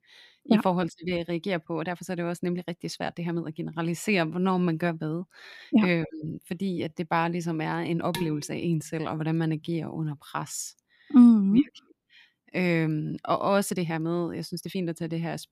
ja. i forhold til det, I reagerer på. Og derfor så er det også nemlig rigtig svært det her med at generalisere, hvornår man gør hvad. Ja. Øh, fordi at det bare ligesom er en oplevelse af en selv og hvordan man agerer under pres. Mm-hmm. Øhm, og også det her med jeg synes det er fint at tage det her